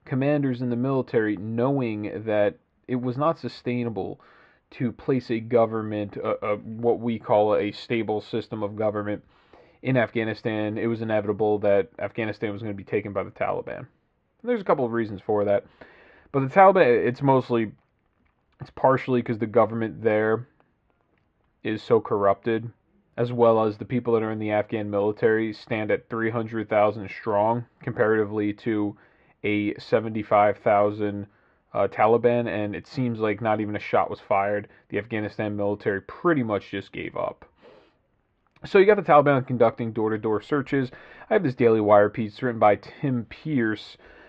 commanders in the military, knowing that it was not sustainable to place a government, a, a what we call a stable system of government, in Afghanistan. It was inevitable that Afghanistan was going to be taken by the Taliban. And there's a couple of reasons for that, but the Taliban, it's mostly. It's partially because the government there is so corrupted, as well as the people that are in the Afghan military stand at 300,000 strong, comparatively to a 75,000 uh, Taliban. And it seems like not even a shot was fired. The Afghanistan military pretty much just gave up. So you got the Taliban conducting door to door searches. I have this Daily Wire piece it's written by Tim Pierce.